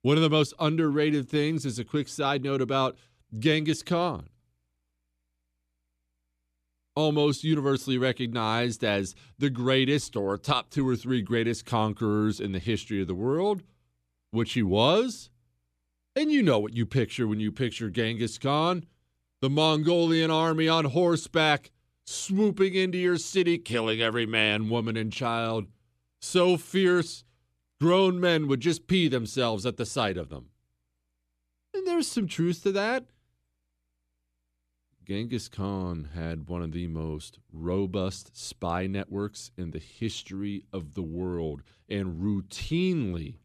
One of the most underrated things is a quick side note about Genghis Khan. Almost universally recognized as the greatest or top two or three greatest conquerors in the history of the world, which he was. And you know what you picture when you picture Genghis Khan the Mongolian army on horseback swooping into your city, killing every man, woman, and child. So fierce, grown men would just pee themselves at the sight of them. And there's some truth to that. Genghis Khan had one of the most robust spy networks in the history of the world and routinely